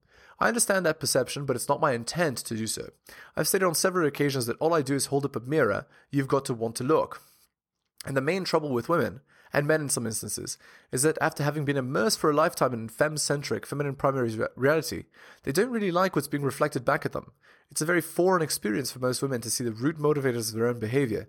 I understand that perception, but it's not my intent to do so. I've stated on several occasions that all I do is hold up a mirror, you've got to want to look. And the main trouble with women, and men in some instances, is that after having been immersed for a lifetime in femme-centric feminine primary reality, they don't really like what's being reflected back at them. It's a very foreign experience for most women to see the root motivators of their own behavior,